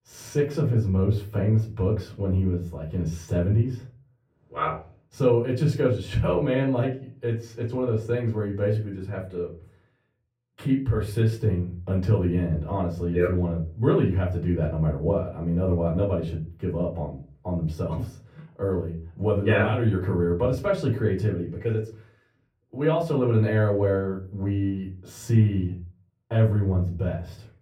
six of his most famous books when he was like in his seventies. Wow, so it just goes to show, man like it's it's one of those things where you basically just have to keep persisting until the end, honestly, if yep. you want to really you have to do that no matter what I mean otherwise, nobody should give up on on themselves early, whether yeah. no matter your career but especially creativity because it's we also live in an era where we see everyone's best,